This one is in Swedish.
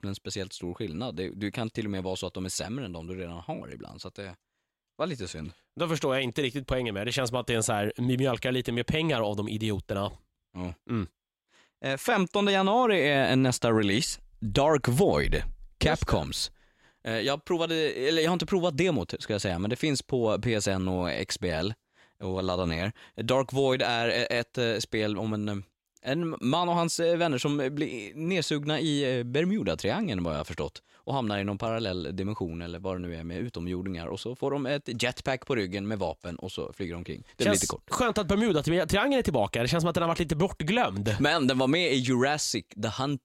speciellt stor skillnad. du kan till och med vara så att de är sämre än de du redan har ibland, så att det, var lite synd. Då förstår jag inte riktigt poängen med det. Det känns bara att det är en såhär, ni mjölkar lite mer pengar av de idioterna. Mm. Mm. 15 januari är nästa release. Dark void, capcoms. Jag provade, eller jag har inte provat demot ska jag säga, men det finns på PSN och XBL och ladda ner. Dark Void är ett spel om en en man och hans vänner som blir nedsugna i Bermuda-triangeln vad jag har förstått och hamnar i någon parallell dimension eller vad det nu är med utomjordingar och så får de ett jetpack på ryggen med vapen och så flyger de kring. Det det känns lite kort. skönt att Bermuda-triangeln är tillbaka, det känns som att den har varit lite bortglömd. Men den var med i Jurassic, The